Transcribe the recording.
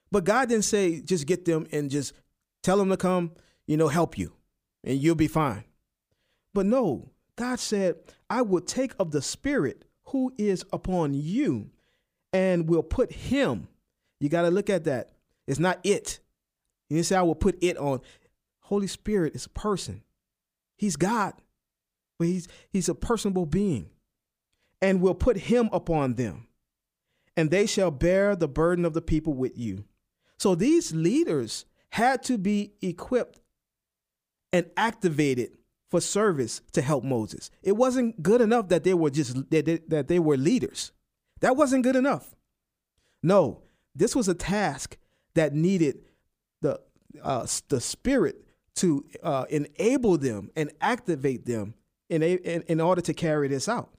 But God didn't say, just get them and just tell them to come, you know, help you, and you'll be fine. But no, God said, I will take of the spirit who is upon you and will put him you gotta look at that it's not it you didn't say i will put it on holy spirit is a person he's god he's he's a personable being and will put him upon them and they shall bear the burden of the people with you so these leaders had to be equipped and activated for service to help Moses, it wasn't good enough that they were just that they were leaders. That wasn't good enough. No, this was a task that needed the uh, the spirit to uh, enable them and activate them in a, in order to carry this out.